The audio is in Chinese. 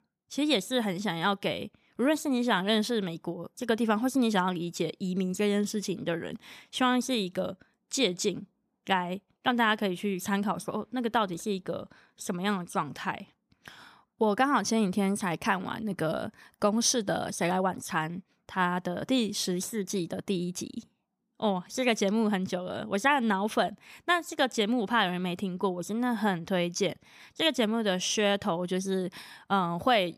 ，其实也是很想要给，无论是你想认识美国这个地方，或是你想要理解移民这件事情的人，希望是一个借鉴。来让大家可以去参考说，说哦，那个到底是一个什么样的状态？我刚好前几天才看完那个公《公式的小来晚餐》它的第十四季的第一集。哦，这个节目很久了，我现在很脑粉。那这个节目，我怕有人没听过，我真的很推荐。这个节目的噱头就是，嗯，会